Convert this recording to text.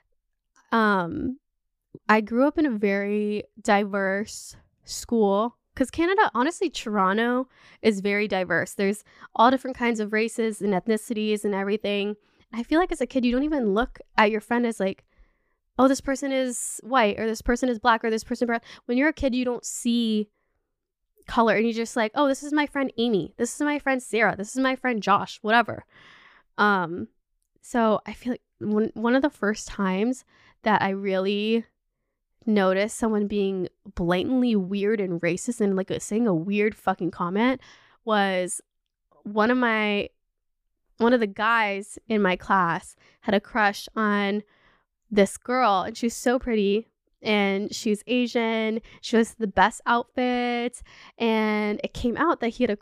um, I grew up in a very diverse school because Canada, honestly, Toronto is very diverse. There's all different kinds of races and ethnicities and everything i feel like as a kid you don't even look at your friend as like oh this person is white or this person is black or this person is brown when you're a kid you don't see color and you're just like oh this is my friend amy this is my friend sarah this is my friend josh whatever um, so i feel like one, one of the first times that i really noticed someone being blatantly weird and racist and like saying a weird fucking comment was one of my one of the guys in my class had a crush on this girl and she's so pretty and she's Asian. She was the best outfit. And it came out that he had a